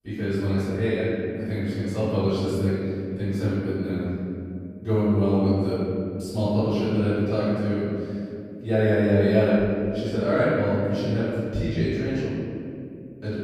because when I said, "Hey, I I think I'm just going to self publish this thing," things haven't been uh, going well with the small publisher that I'd been talking to, and yada yada yada yada. She said, "All right, well, you should have T.J. Tranchel."